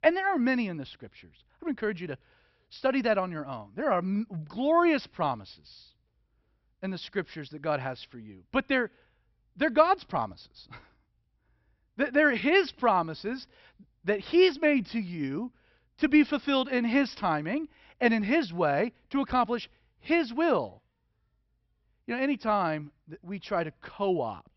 and there are many in the scriptures, I'd encourage you to. Study that on your own. There are glorious promises in the scriptures that God has for you, but they're, they're God's promises. they're His promises that He's made to you to be fulfilled in His timing and in His way to accomplish His will. You know, anytime that we try to co